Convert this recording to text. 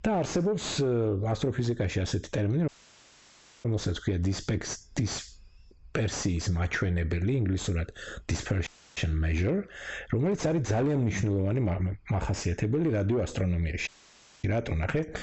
da arseboks astrofizikashie aseti termini, romolsats k'uria dispekts dispersiis mačvenebeli, e inglisurad dispersion measure, romelis ari zaliam nishnlovani magnit, makhasiatebeli ma, ma, radioastronomirishi. Ratona khe,